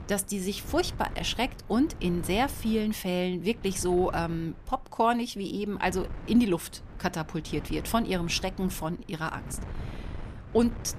dass die sich furchtbar erschreckt und in sehr vielen Fällen wirklich so ähm, popcornig wie eben, also in die Luft katapultiert wird von ihrem Schrecken, von ihrer Angst. Und